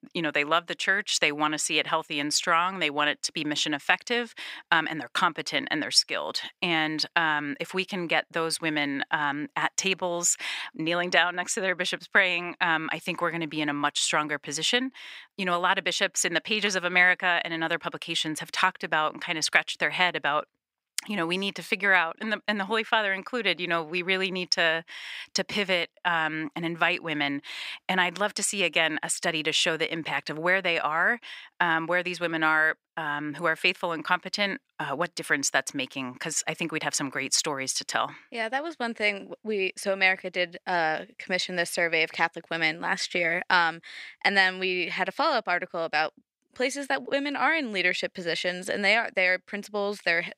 You know, they love the church. They want to see it healthy and strong. They want it to be mission effective, um, and they're competent and they're skilled. And um, if we can get those women um, at tables, kneeling down next to their bishops praying, um, I think we're going to be in a much stronger position. You know, a lot of bishops in the pages of America and in other publications have talked about and kind of scratched their head about. You know, we need to figure out, and the, and the Holy Father included. You know, we really need to, to pivot um, and invite women. And I'd love to see again a study to show the impact of where they are, um, where these women are, um, who are faithful and competent. Uh, what difference that's making? Because I think we'd have some great stories to tell. Yeah, that was one thing. We so America did uh, commission this survey of Catholic women last year, um, and then we had a follow up article about places that women are in leadership positions and they are they are principals they're